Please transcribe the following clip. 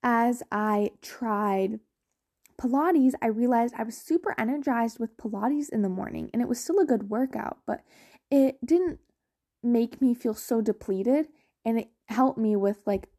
as i tried pilates i realized i was super energized with pilates in the morning and it was still a good workout but it didn't Make me feel so depleted, and it helped me with like